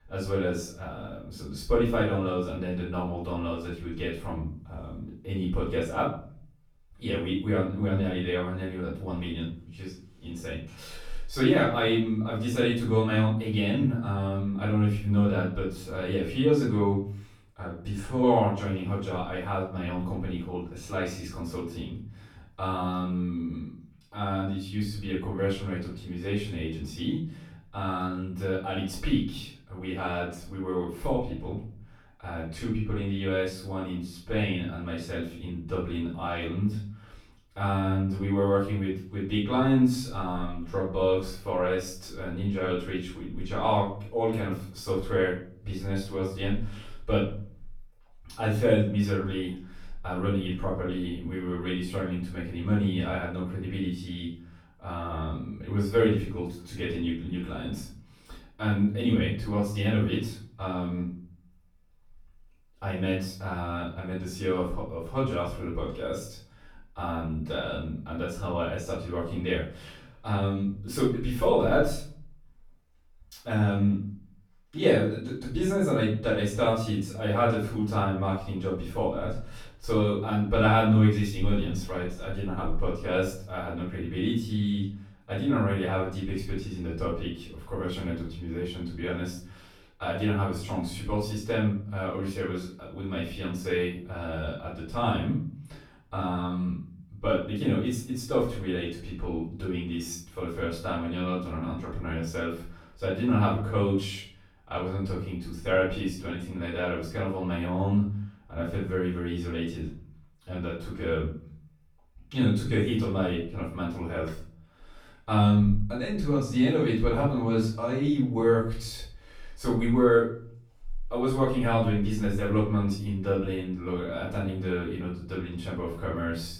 as well as uh, so the Spotify downloads and then the normal downloads that you would get from um, any podcast app. Yeah, we, we, are, we are nearly there. We are nearly at one million, which is insane. So yeah, I I've decided to go on my own again. Um, I don't know if you know that, but uh, yeah, a few years ago, uh, before joining hodja, I had my own company called Slices Consulting, um, and it used to be a conversion rate optimization agency. And uh, at its peak, we had we were four people, uh, two people in the US, one in Spain, and myself in Dublin, Ireland. And we were working with, with big clients, um, Dropbox, Forest, uh, Ninja Outreach, which are all kind of software business. Towards the end, but I felt miserably uh, running it properly. We were really struggling to make any money. I had no credibility. Um, it was very difficult to get a new, new clients. And anyway, towards the end of it, um, I met uh, I met the CEO of of Hotjar through the podcast. And um, and that's how I started working there. Um, so before that, um, yeah, the, the business that I that I started, I had a full time marketing job before that. So and but I had no existing audience, right? I didn't have a podcast. I had no credibility. I didn't really have a deep expertise in the topic of conversion rate optimization. To be honest, I didn't have a strong support system. Uh, obviously, I was with my fiance uh, at the time. Um, but like you know, it's it's tough to relate to people doing this for the first time when you're not an entrepreneur yourself. So I didn't have a coach. I wasn't talking to therapists or anything like that. I was kind of on my own, and I felt very very isolated, and that took a you know took a hit on my kind of mental health. Um, and then towards the end of it, what happened was I worked. So we were, I was working hard doing business development in Dublin, attending the you know the Dublin Chamber of Commerce.